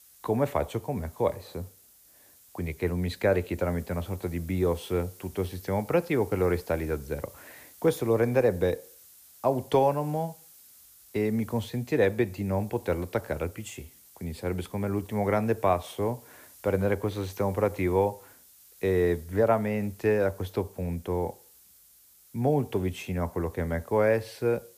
come faccio con macOS. Quindi che non mi scarichi tramite una sorta di BIOS tutto il sistema operativo che lo ristali da zero. Questo lo renderebbe autonomo e mi consentirebbe di non poterlo attaccare al PC. Quindi sarebbe come l'ultimo grande passo per rendere questo sistema operativo è veramente a questo punto molto vicino a quello che è macOS